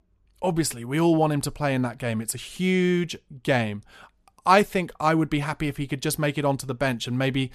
obviously, we all want him to play in that game. It's a huge game. I think I would be happy if he could just make it onto the bench and maybe